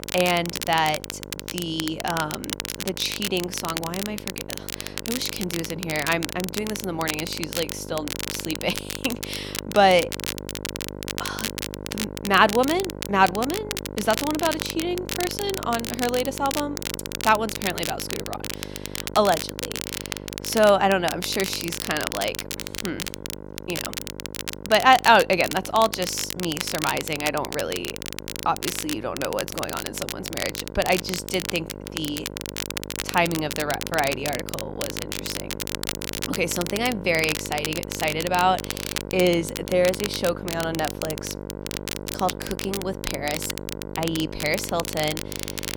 and that the, um, the cheating song, why am I forget? I wish Kenzie was in here. I'm, I'm doing this in the morning and she's like still sleeping. But, uh, the Mad Woman, is that the one about a cheating person on her latest album? That one's apparently about Scooter Braun, allegedly. So I don't know. I'm sure she's kind of like, hmm. you know, but I, I, again, that's all just me surmising. I don't really, obviously, you don't know what's going on in someone's marriage. But I just did think the timing of the Variety article was interesting. Okay, something I'm very exciting, excited about is there is a show coming out on Netflix called Cooking with Paris, i.e., Paris Hilton.